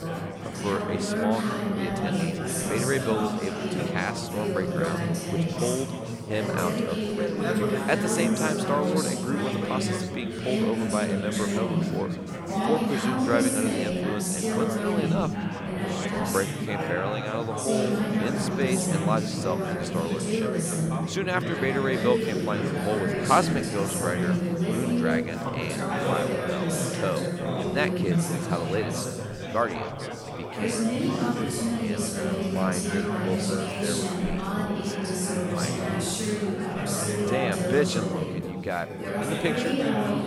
for a small group of the attendees, Beta Ray Bill was able to cast Stormbreaker out, which pulled him out of the rip. At the same time, Star Lord and Groot were in the process of being pulled over by a member of Nova Corps for presumed driving under the influence. And coincidentally enough, Stormbreaker came barreling out of the hole in space and lodged itself into Star Lord's ship. Soon after, Beta Ray Bill came flying through the hole with Cosmic Ghost Rider. Moon Dragon and Philavell in tow, and that kids is how the latest Guardians became. And the line here that Quill says, "They're with me. This is my new crew." Damn, bitchin' looking. You got in the picture,